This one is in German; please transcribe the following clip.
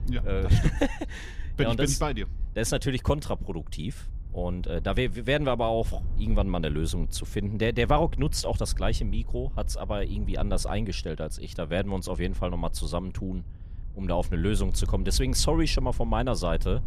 Ja, der ja, ist natürlich kontraproduktiv und äh, da we, werden wir aber auch irgendwann mal eine Lösung zu finden. Der, der Warock nutzt auch das gleiche Mikro, hat es aber irgendwie anders eingestellt als ich. Da werden wir uns auf jeden Fall nochmal zusammentun, um da auf eine Lösung zu kommen. Deswegen sorry schon mal von meiner Seite,